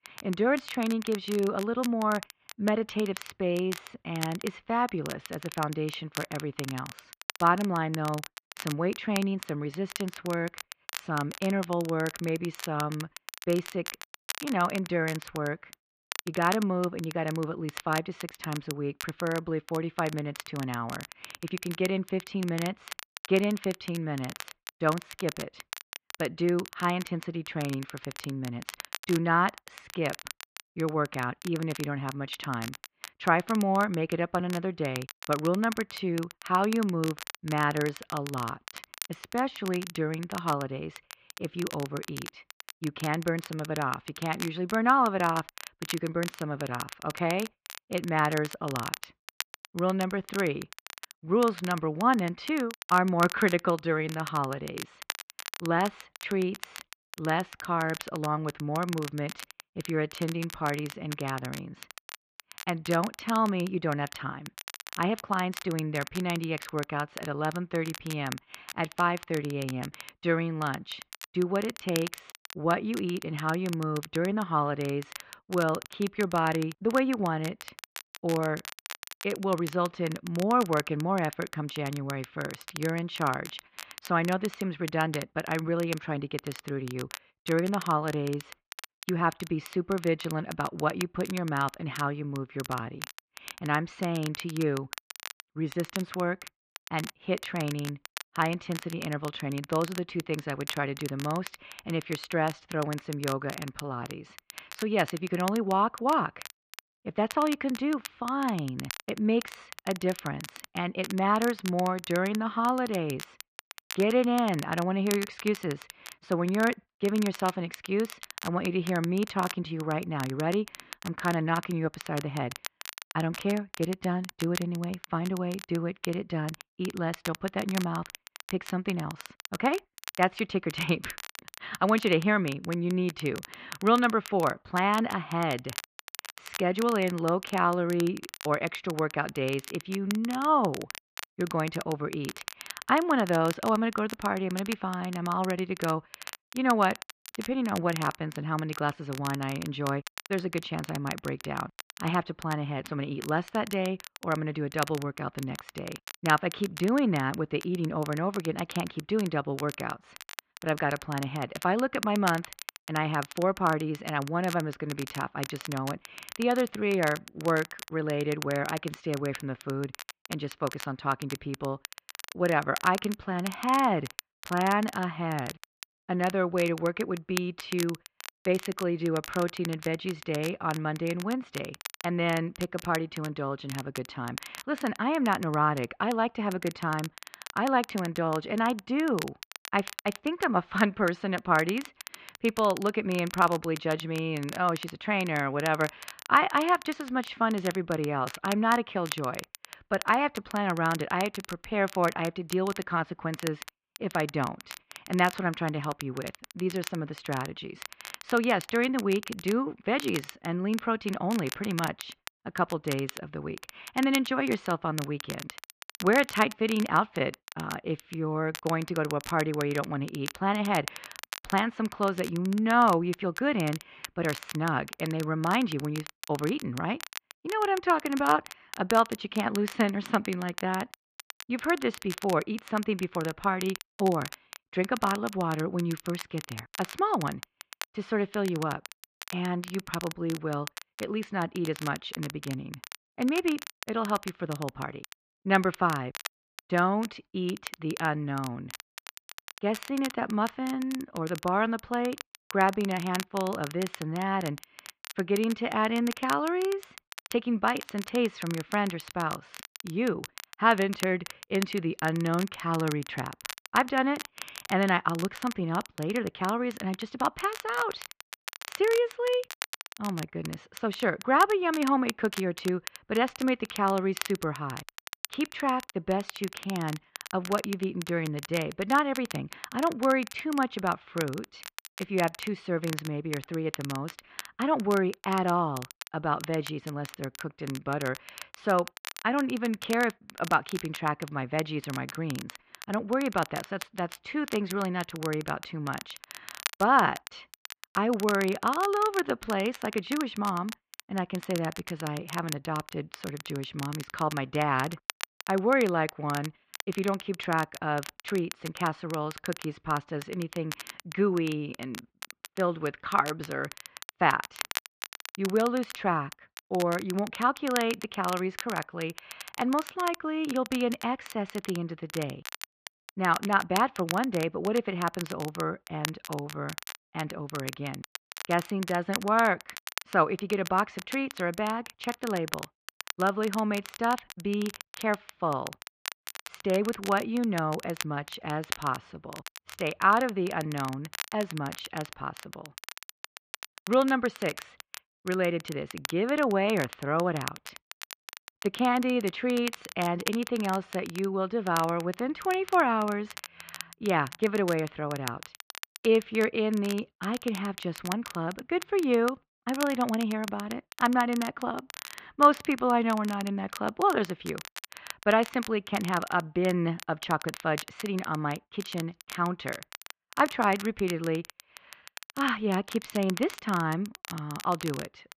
Endurance training gives you a little more. Meditative space and is fabulous as a foundation for everything else. Bottom line though, some weight training, some resistance work, some interval work, maybe some basic, you know, endurance work. You got to move and you got to move at least five to six times a week, preferably 45 minutes to an hour. If you can get in 15 minutes, get in 15 minutes. Don't skip it, but do high intensity training for 15 minutes. Do not skip. Your workout, even if you don't have much time. Try for more, make it up on another day. But rule number two how you move matters a lot, especially during the holidays if you overeat. You can burn some of it off. You can't usually burn all of it off, but you can burn some of it off, okay? It matters a lot. Rule number three rules number one and two are more critical during the holidays. Less treats, less carbs, along with more movement if you're attending parties and gatherings and don't tell me you don't have time i have clients doing their p90x workouts at 11:30 p.m. at 5:30 a.m. during lunch do what it takes what you eat and how you move during the holidays will keep your body the way you want it or it will result in more work and more effort come january 1st you're in charge so i know this seems redundant but i really am trying to get this through to you during the holidays you have to be super vigilant about what you put in your mouth and how you move your body. And I'm saying to you, resistance work and hit training, high intensity interval training, those are the two things I would try to do the most and if you're stressed, throw in some yoga and pilates. So yes, if you can only walk, walk. If that's all you can do, fine. It makes a difference and it matters more during the holidays. Get it in. I don't want to hear your excuses. So when you're giving yourself an excuse, I want you to hear me talking to you right now. You ready? I'm kind of knocking you up aside the head. I don't care. Get it done. Do it anyway. Find a way. Do it. Get it done. Eat less. Don't put that in your mouth. Pick something else. Okay? That's your ticker tape. I want you to hear me when you need to. Rule number four, plan ahead. Schedule in low calorie or extra workout days if you know. You're going to overeat. I'm one of those, oh, I'm going to go to the party. I'm going to be fine. I'm all ready to go. You know what? Depending on what happens and how many glasses of wine I enjoy, there's a good chance I might break down. I have to plan ahead. So I'm going to eat less that day or I'm going to do a double workout the next day. Now, if I keep doing that with the eating over and over again, I can't keep doing double workouts, but I've got to plan ahead. If I look at my month and I have four parties and one of them is going to be tough, I just know it. The other three are work related where I can stay away from the food. And just focus on talking to people, whatever. I can plan ahead, plan ahead. Another way to work it would be to basically do a protein and veggies day on Monday and Wednesday and then pick a party to indulge and have a good time. Listen, I am not neurotic. I like to have a good time. I like to indulge, and I do. I, I think I'm a fun person at parties. People look at me and probably judge me, and oh, she's a trainer or whatever. I, I have just as much fun as everybody else, I'm not a killjoy. But I have to plan around it. I have to prepare for it. I have to deal with the consequences if I don't. And that's what I'm trying to help you with. These are some of the strategies. So, yes, during the week, do veggies and lean protein only pretty much a couple days of the week. And then enjoy yourself on the weekend. Wear a tight fitting outfit uh, if you're going to go to a party where you don't want to eat. Plan ahead. Plan some clothes that you know you feel good in, but are snug and they remind you when you've overeaten, right? You know what I'm talking about? A belt that you can't loosen or something like that. You've heard this before. Eat something before the party or drink a bottle of water when you first get there, a small one, to sort of fill you up. And you probably will at least not eat as much in the beginning. And maybe it'll help you for the whole party. Number five, don't eat the unknown. Guessing at that muffin or the bar on the plate, grabbing a handful of this and that, and forgetting to add in the calories? Taking bites and tastes from your friend or spouse. You have entered into the unknown calorie trap. I've done it, and then I, I'll look something up later, the calories, and I just about pass out. Seriously? Oh my goodness. So, sure, grab a yummy homemade cookie or two, but estimate the calories super high. Keep track the best you can of what you've eaten during the day, but not everything. I don't worry too much about fruit, if you have two servings maybe or three at the most, I don't worry at all. About veggies, unless they're cooked in butter. So, I don't even care if, about keeping track of my veggies or my greens. I don't worry about that. So, that's, that's two things really not to worry about too much. But I worry all over the place like a Jewish mom. And I can say that because I have an adopted sort of Jewish mom. He's called my dad. I worry like one if you don't keep track of treats and casseroles, cookies, pastas, anything gooey and filled with carbs or fat. You will lose track or you won't calculate the calories correctly, and most likely you'll be in excess at the end of the day. Now, not bad for one day, but what if it happens over and over and over again? Guessing doesn't work. So if you get a box of treats or a bag, check the label. Lovely homemade stuff, be careful. Stay with what you know as much as possible. Stay out of the unknown as much as possible. Rule number six. Related to this, give it away or throw it out. The candy, the treats, and anything else that you will devour within 24 hours, yeah, give it away or throw it out. If you're in the I can have just one club, good for you. I really don't want to hear about it. I'm not in that club. Most people I know are not in that club. Well, there's a few, but I simply can't have a bin of chocolate fudge sitting on my kitchen counter. I've tried repeatedly. Ah, oh, yeah, I keep saying this time uh, I'll do it.